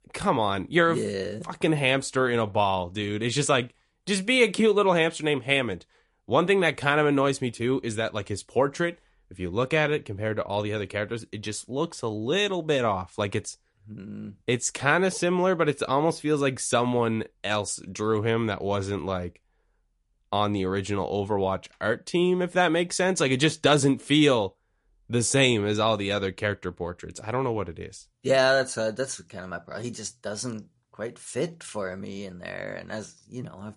come on, you're a yeah. fucking hamster in a ball, dude. It's just like, just be a cute little hamster named Hammond. One thing that kind of annoys me too is that like his portrait, if you look at it compared to all the other characters, it just looks a little bit off. Like it's mm. it's kind of similar, but it almost feels like someone else drew him that wasn't like on the original Overwatch art team if that makes sense like it just doesn't feel the same as all the other character portraits I don't know what it is Yeah that's uh, that's kind of my problem he just doesn't quite fit for me in there and as you know of